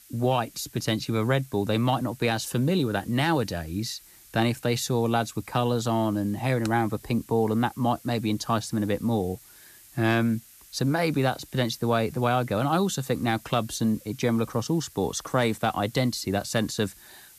whites potentially with a red ball they might not be as familiar with that nowadays than if they saw lads with colours on and hairing around with a pink ball and that might maybe entice them in a bit more um, so, maybe that's potentially the way, the way I go. And I also think now clubs and in general across all sports crave that identity, that sense of,